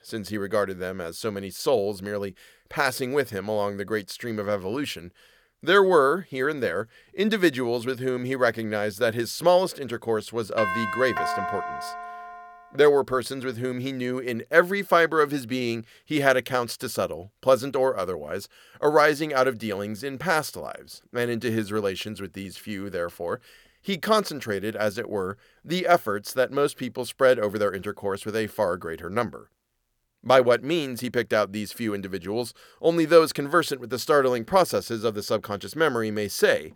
since he regarded them as so many souls merely passing with him along the great stream of evolution. There were, here and there, individuals with whom he recognized that his smallest intercourse was of the gravest importance. There were persons with whom he knew in every fiber of his being he had accounts to settle, pleasant or otherwise, arising out of dealings in past lives, and into his relations with these few, therefore, he concentrated, as it were, the efforts that most people spread over their intercourse with a far greater number. By what means he picked out these few individuals, only those conversant with the startling processes of the subconscious memory may say.